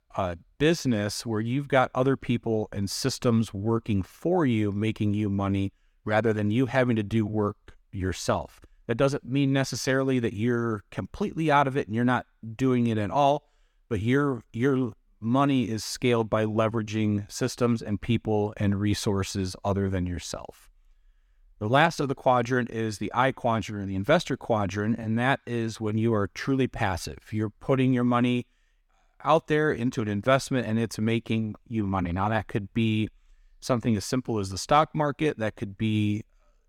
of a business where you've got other people and systems working for you making you money rather than you having to do work yourself that doesn't mean necessarily that you're completely out of it and you're not doing it at all but your, your money is scaled by leveraging systems and people and resources other than yourself the last of the quadrant is the i quadrant or the investor quadrant and that is when you are truly passive you're putting your money out there into an investment and it's making you money now that could be something as simple as the stock market that could be